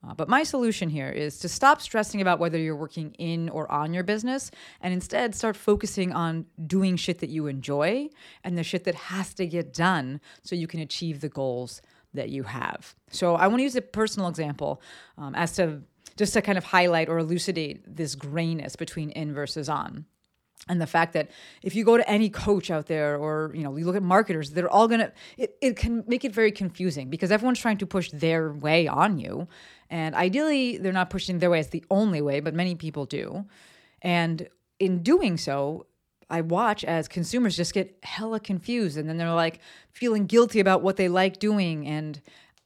Uh, but my solution here is to stop stressing about whether you're working in or on your business and instead start focusing on doing shit that you enjoy and the shit that has to get done so you can achieve the goals that you have. So I want to use a personal example um, as to just to kind of highlight or elucidate this grayness between in versus on and the fact that if you go to any coach out there or you know you look at marketers they're all going to it can make it very confusing because everyone's trying to push their way on you and ideally they're not pushing their way as the only way but many people do and in doing so i watch as consumers just get hella confused and then they're like feeling guilty about what they like doing and